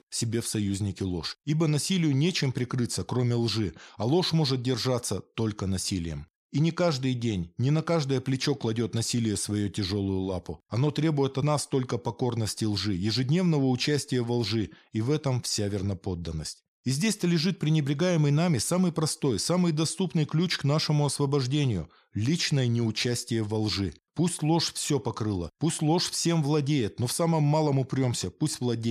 в себе в союзнике ложь. Ибо насилию нечем прикрыться, кроме лжи, а ложь может держаться только насилием. И не каждый день, не на каждое плечо кладет насилие свою тяжелую лапу. Оно требует от нас только покорности лжи, ежедневного участия во лжи, и в этом вся верноподданность. И здесь-то лежит пренебрегаемый нами самый простой, самый доступный ключ к нашему освобождению – личное неучастие во лжи. Пусть ложь все покрыла, пусть ложь всем владеет, но в самом малом упремся, пусть